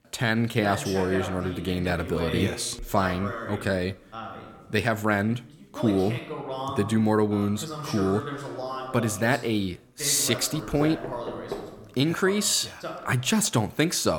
ten chaos warriors in order to gain that ability. Yes. Fine. Okay. They have rend. Cool. They do mortal wounds. Cool. But is that a sixty point increase? Yeah. I just don't think so.